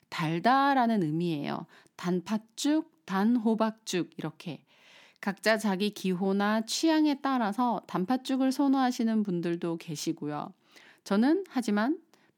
달다라는 의미예요. 단팥죽, 단호박죽 이렇게 각자 자기 기호나 취향에 따라서 단팥죽을 선호하시는 분들도 계시고요. 저는 하지만